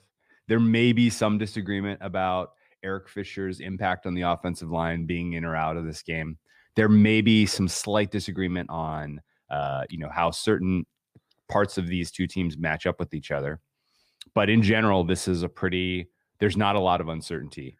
There may be some disagreement about Eric Fisher's impact on the offensive line being in or out of this game. There may be some slight disagreement on, uh, you know, how certain parts of these two teams match up with each other. But in general, this is a pretty. There's not a lot of uncertainty